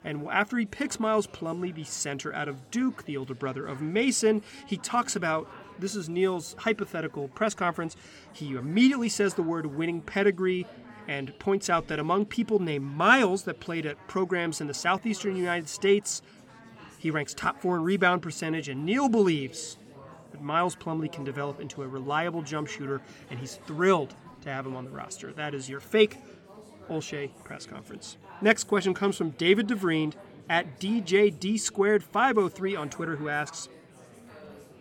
and after he picks miles plumley the center out of duke the older brother of mason he talks about this is neil's hypothetical press conference he immediately says the word winning pedigree and points out that among people named miles that played at programs in the southeastern united states he ranks top four in rebound percentage and neil believes that miles plumley can develop into a reliable jump shooter and he's thrilled to have him on the roster that is your fake olshe press conference Next question comes from David Devrient at DJD503 Squared on Twitter, who asks